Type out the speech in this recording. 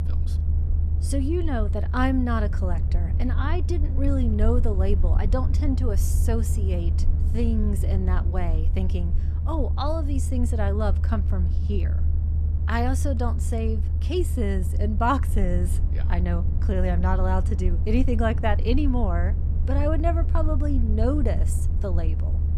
films. So, you know that I'm not a collector and I didn't really know the label. I don't tend to associate things in that way, thinking, oh, all of these things that I love come from here. I also don't save cases and boxes. Yeah. I know clearly I'm not allowed to do anything like that anymore, but I would never probably notice the label.